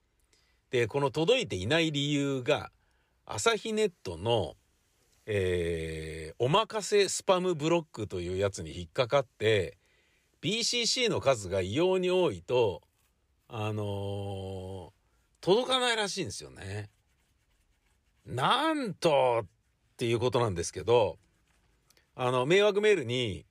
でこの届いていない理由がアサヒネットの、えー、おまかせスパムブロックというやつに引っかかって BCC の数が異様に多いとあのー、届かないらしいんですよね。なんとっていうことなんですけどあの迷惑メールに